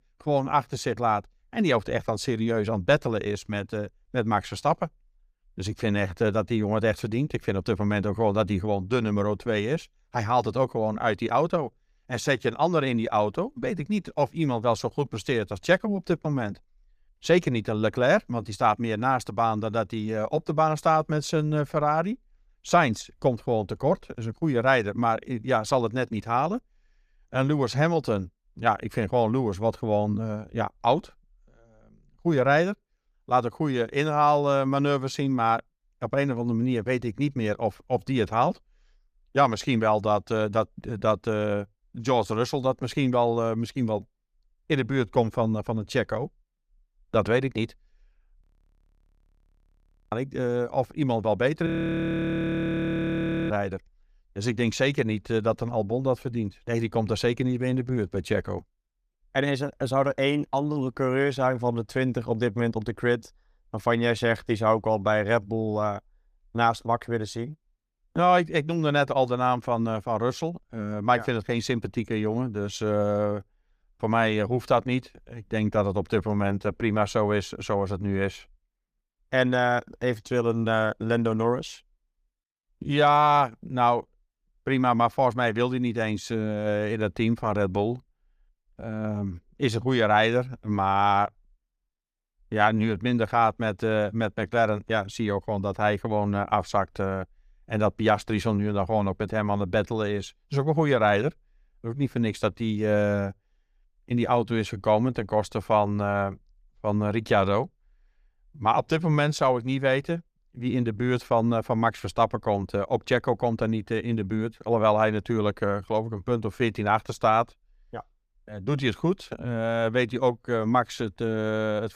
gewoon achter zit laat. En die ook echt aan serieus aan het battelen is met, uh, met Max Verstappen. Dus ik vind echt uh, dat die jongen het echt verdient. Ik vind op dit moment ook gewoon dat hij gewoon de nummer 2 is. Hij haalt het ook gewoon uit die auto. En zet je een ander in die auto, weet ik niet of iemand wel zo goed presteert als Checo op dit moment. Zeker niet een Leclerc, want die staat meer naast de baan dan dat hij uh, op de baan staat met zijn uh, Ferrari. Sainz komt gewoon tekort. Dat is een goede rijder, maar ja, zal het net niet halen. En Lewis Hamilton. Ja, ik vind gewoon Lewis wat gewoon uh, ja, oud Goede rijder, laat ook goede inhaalmanoeuvres uh, zien, maar op een of andere manier weet ik niet meer of, of die het haalt. Ja, misschien wel dat, uh, dat uh, that, uh, George Russell dat misschien wel, uh, misschien wel in de buurt komt van, van een Tcheco. Dat weet ik niet. aan ik, uh, of iemand wel beter rijder. Dus ik denk zeker niet uh, dat een Albon dat verdient. Nee, die komt er zeker niet meer in de buurt bij Tcheco. En er, zou er één andere coureur zijn van de twintig op dit moment op de grid? Van jij zegt, die zou ik al bij Red Bull uh, naast Max willen zien. Nou, ik, ik noemde net al de naam van, uh, van Russell. Uh, maar ja. ik vind het geen sympathieke jongen. Dus uh, voor mij uh, hoeft dat niet. Ik denk dat het op dit moment uh, prima zo is, zoals het nu is. En uh, eventueel een uh, Lando Norris? Ja, nou prima. Maar volgens mij wil hij niet eens uh, in het team van Red Bull. Um, is een goede rijder, maar ja, nu het minder gaat met, uh, met McLaren ja, zie je ook gewoon dat hij gewoon uh, afzakt. Uh, en dat Piastri zo nu dan gewoon ook met hem aan het battelen is. Is ook een goede rijder. Het ook niet voor niks dat hij uh, in die auto is gekomen ten koste van, uh, van uh, Ricciardo. Maar op dit moment zou ik niet weten wie in de buurt van, uh, van Max Verstappen komt. Uh, op Checo komt er niet uh, in de buurt, alhoewel hij natuurlijk uh, geloof ik een punt of 14 achter staat. Doet hij het goed? Uh, weet hij ook, uh, Max, het, uh, het